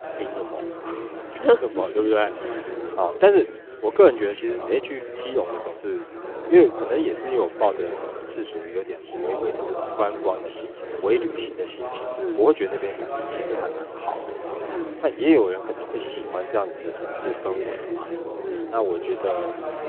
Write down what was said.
啊，凭什么？凭什么？对不对？好，但是我个人觉得，其实哎，去基隆的时候是。因为可能也是因为我抱的是属于有点微微的这种观光的心情嘛，微旅行的心情嘛，我会觉得那边感觉其实还蛮好的啦。嗯，但也有人可能会喜欢这样子的城市氛围嘛。嗯，那我觉得